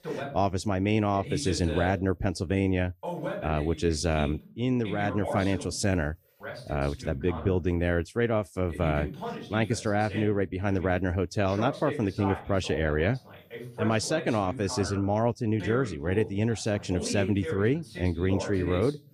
office, my main office is in Radnor, Pennsylvania, uh, which is um, in the Radnor Financial Center, uh, which is that big building there. It's right off of uh, Lancaster Avenue, right behind the Radnor Hotel, not far from the King of Prussia area. And my second office is in Marlton, New Jersey, right at the intersection of Seventy Three and Green Tree Road,